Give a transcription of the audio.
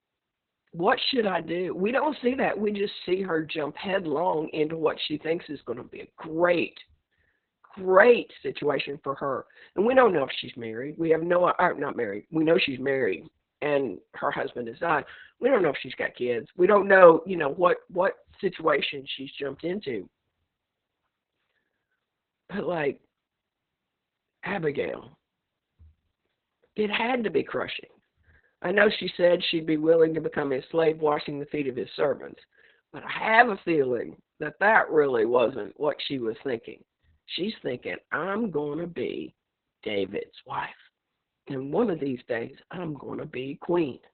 What should I do? We don't see that. We just see her jump headlong into what she thinks is going to be a great, great situation for her. And we don't know if she's married. We have no, or not married. We know she's married and her husband has died. We don't know if she's got kids. We don't know, you know, what what situation she's jumped into. But like Abigail, it had to be crushing. I know she said she'd be willing to become his slave, washing the feet of his servants. But I have a feeling that that really wasn't what she was thinking. She's thinking I'm gonna be David's wife, and one of these days I'm gonna be queen.